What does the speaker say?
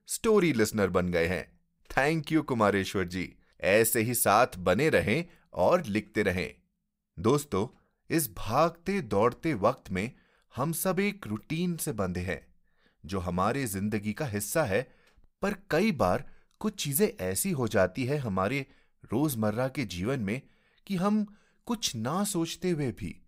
story listener बन गए हैं थैंक यू कुमारेश्वर जी ऐसे ही साथ बने रहें और लिखते रहें दोस्तों इस भागते दौड़ते वक्त में हम सभी एक रूटीन से बंधे हैं जो हमारे जिंदगी का हिस्सा है पर कई बार कुछ चीजें ऐसी हो जाती है हमारे रोजमर्रा के जीवन में कि हम कुछ ना सोचते हुए भी